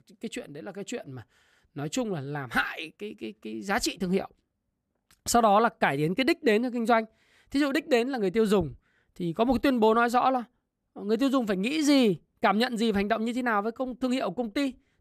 cái chuyện đấy là cái chuyện mà Nói chung là làm hại cái cái cái giá trị thương hiệu Sau đó là cải tiến cái đích đến cho kinh doanh Thí dụ đích đến là người tiêu dùng Thì có một cái tuyên bố nói rõ là Người tiêu dùng phải nghĩ gì, cảm nhận gì hành động như thế nào với công thương hiệu công ty